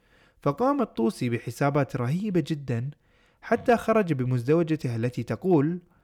فقام الطوسي بحسابات رهيبة جدا حتى خرج بمزدوجته التي تقول